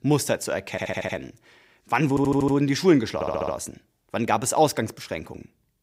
Muster zu erkennen. Wann wurden die Schulen geschlossen? Wann gab es Ausgangsbeschränkungen?